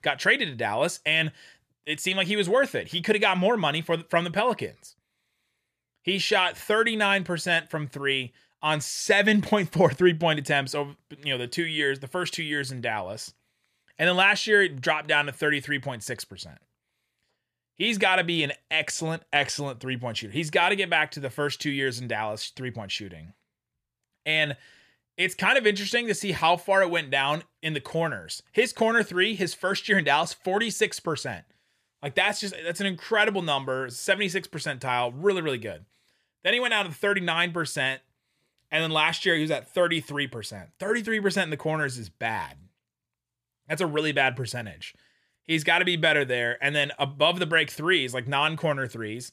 got traded to Dallas and it seemed like he was worth it. He could have got more money for the, from the Pelicans. He shot 39% from 3 on 7.4 3 point attempts over you know the 2 years the first 2 years in Dallas and then last year it dropped down to 33.6%. He's got to be an excellent excellent 3 point shooter. He's got to get back to the first 2 years in Dallas 3 point shooting. And it's kind of interesting to see how far it went down in the corners. His corner 3 his first year in Dallas 46%. Like that's just that's an incredible number, 76 percentile, really really good. Then he went down to 39% and then last year he was at 33%. 33% in the corners is bad. That's a really bad percentage. He's got to be better there. And then above the break threes, like non-corner threes,